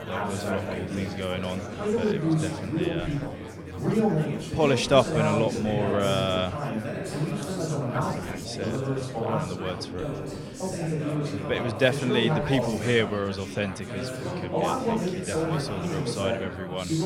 Like, there was a lot of cool things going on, but it was definitely uh, polished up and a lot more. Uh, I don't know how you say it, I don't know the words for it. But it was definitely the people here were as authentic as we could be, I think. You definitely saw the real side of everyone.